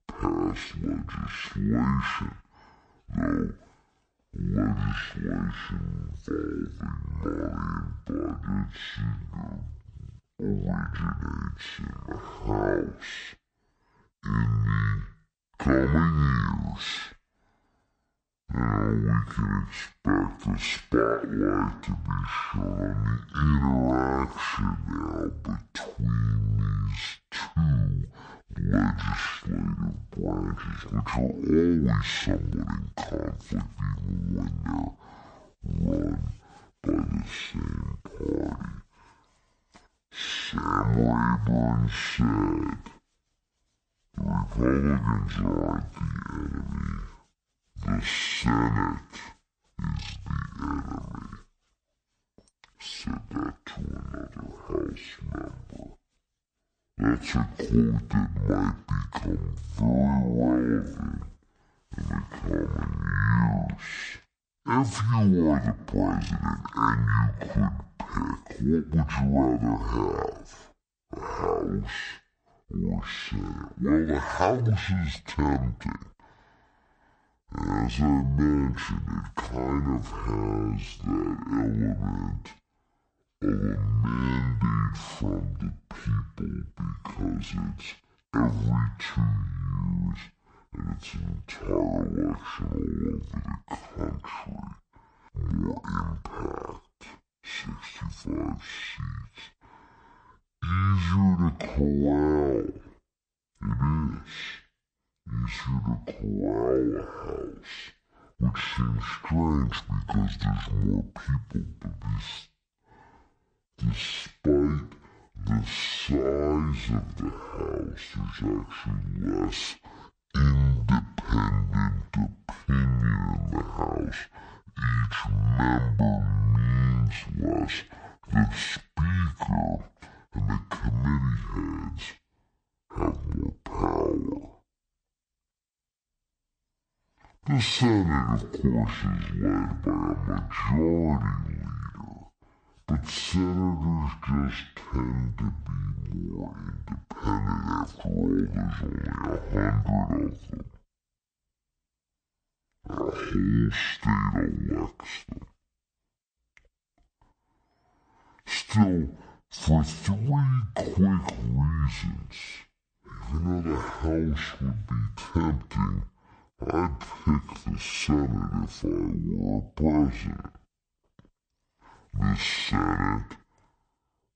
pass legislation though legislation involving money and budgets originates in the house in the coming years you know we can expect a spotlight to be shown on the interaction now between these two legislative branches which are always somewhat in conflict even when they're run by the same party Sam Rayburn said, The Republicans aren't the enemy. The Senate is the enemy. He said that to another House member. That's a quote that might become very relevant in the coming years. If you are the president and you could pick, what would you rather have, a House or a Senate? Well, the House is tempting. As I mentioned, it kind of has that element. Of a mandate from the people because it's every two years and it's an entire election all over the country. More impact, 65 seats. Easier to corral, it is. Easier to corral a house, which seems strange because there's more people. But despite the size of the house, there's actually less independent opinion in the house. Each member means less. The speaker and the committee heads have more power. The Senate, of course, is led by a majority leader. But senators just tend to be more independent. After all, there's only a hundred of them. And a whole state elects them. Still, for three quick reasons, even though the House would be tempting, I'd pick the Senate if I were a president. The Senate